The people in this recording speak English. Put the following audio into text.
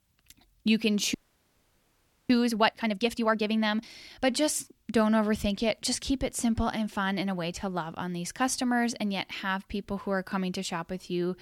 you can choose what kind of gift you are giving them, but just don't overthink it. Just keep it simple and fun in a way to love on these customers, and yet have people who are coming to shop with you